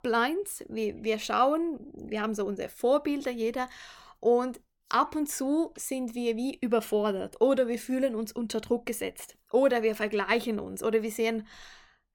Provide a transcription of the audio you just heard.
Wir, wir schauen, wir haben so unsere Vorbilder, jeder. Und ab und zu sind wir wie überfordert oder wir fühlen uns unter Druck gesetzt oder wir vergleichen uns oder wir sehen